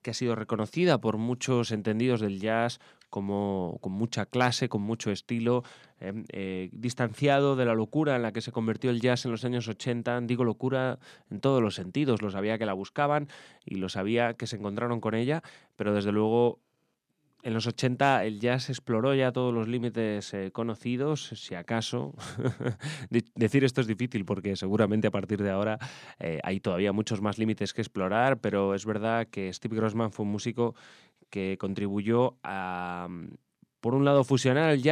que ha sido reconocida por muchos entendidos del jazz como con mucha clase, con mucho estilo, eh, eh, distanciado de la locura en la que se convirtió el jazz en los años 80. Digo locura en todos los sentidos, lo sabía que la buscaban y lo sabía que se encontraron con ella, pero desde luego. En los 80 el jazz exploró ya todos los límites eh, conocidos, si acaso... de- decir esto es difícil porque seguramente a partir de ahora eh, hay todavía muchos más límites que explorar, pero es verdad que Steve Grossman fue un músico que contribuyó a, por un lado, fusionar el